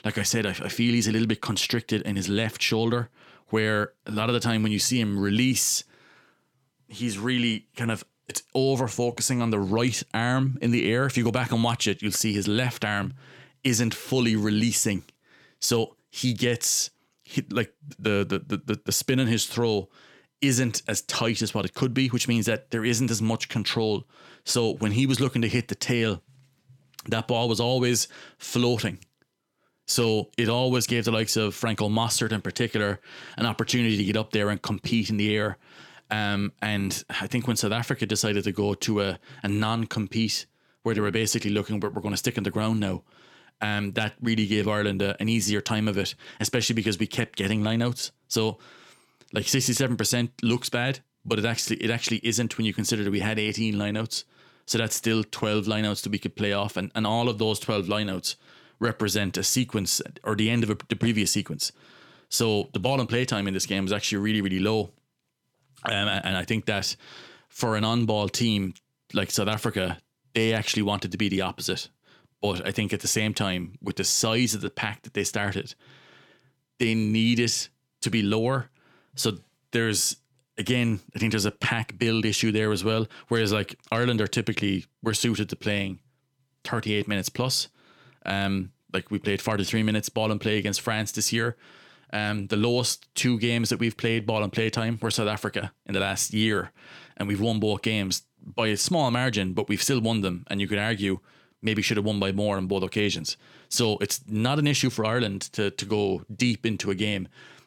Like I said, I, I feel he's a little bit constricted in his left shoulder, where a lot of the time when you see him release, he's really kind of it's over focusing on the right arm in the air. If you go back and watch it, you'll see his left arm isn't fully releasing so he gets hit like the the, the the spin in his throw isn't as tight as what it could be which means that there isn't as much control. So when he was looking to hit the tail that ball was always floating. So it always gave the likes of Franco Masterard in particular an opportunity to get up there and compete in the air. Um, and I think when South Africa decided to go to a, a non-compete where they were basically looking we're going to stick on the ground now. And um, that really gave Ireland a, an easier time of it, especially because we kept getting lineouts. So, like 67% looks bad, but it actually, it actually isn't when you consider that we had 18 lineouts. So, that's still 12 lineouts that we could play off. And, and all of those 12 lineouts represent a sequence or the end of a, the previous sequence. So, the ball and play time in this game was actually really, really low. Um, and I think that for an on ball team like South Africa, they actually wanted to be the opposite. But I think at the same time with the size of the pack that they started, they need it to be lower. So there's, again, I think there's a pack build issue there as well. Whereas like Ireland are typically, we're suited to playing 38 minutes plus. Um, Like we played 43 minutes ball and play against France this year. Um, the lowest two games that we've played ball and play time were South Africa in the last year. And we've won both games by a small margin, but we've still won them and you could argue maybe should have won by more on both occasions so it's not an issue for ireland to, to go deep into a game